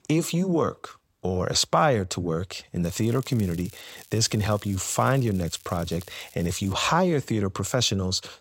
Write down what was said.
If you work or aspire to work in the theater community, this can help you find your next project. And if you hire theater professionals,